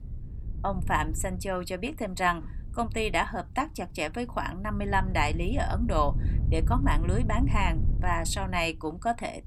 Ông Phạm Sanh Châu cho biết thêm rằng, công ty đã hợp tác chặt chẽ với khoảng 55 đại lý ở Ấn Độ để có mạng lưới bán hàng và sau này cũng có thể